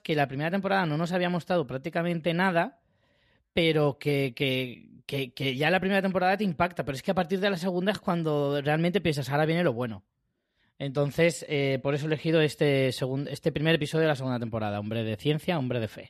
que la primera temporada no nos había mostrado prácticamente nada, pero que que ya la primera temporada te impacta. Pero es que a partir de la segunda es cuando realmente piensas, ahora viene lo bueno. Entonces, eh, por eso he elegido este este primer episodio de la segunda temporada, Hombre de Ciencia, Hombre de Fe.